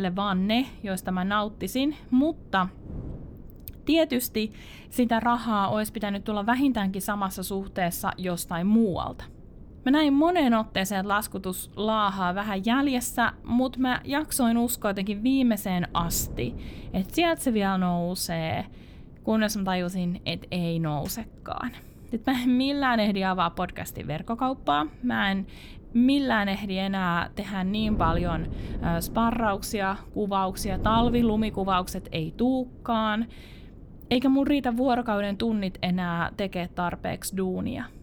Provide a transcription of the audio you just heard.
vain ne, joista mä nauttisin, mutta Tietysti sitä rahaa olisi pitänyt tulla vähintäänkin samassa suhteessa jostain muualta. Mä näin moneen otteeseen, että laskutus laahaa vähän jäljessä, mutta mä jaksoin uskoa jotenkin viimeiseen asti, että sieltä se vielä nousee, kunnes mä tajusin, että ei nousekaan. Että mä en millään ehdi avaa podcastin verkkokauppaa, mä en millään ehdi enää tehdä niin paljon sparrauksia, kuvauksia, talvi lumikuvaukset, ei tuukaan. Eikä mun riitä vuorokauden tunnit enää tekee tarpeeksi duunia.